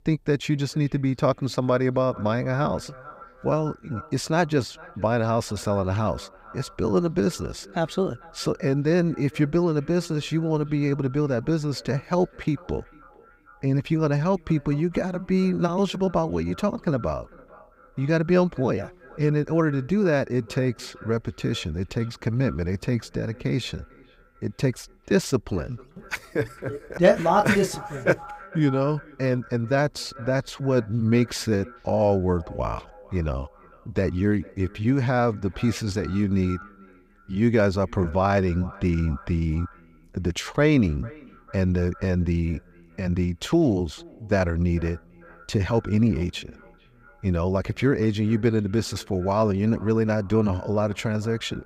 think that you just need to be talking to somebody about buying a house. Well, it's not just buying a house or selling a house. It's building a business. Absolutely. So, and then if you're building a business, you want to be able to build that business to help people. And if you're going to help people, you got to be knowledgeable about what you're talking about. You got to be on an point. Oh, yeah. And in order to do that, it takes repetition. It takes commitment. It takes dedication. It takes discipline. That mm-hmm. lot <Det-locked laughs> discipline, you know. And and that's that's what makes it all worthwhile, you know. That you're if you have the pieces that you need, you guys are providing the the the training and the and the and the tools that are needed to help any agent, you know, like if you're an agent, you've been in the business for a while, and you're not really not doing a, a lot of transaction,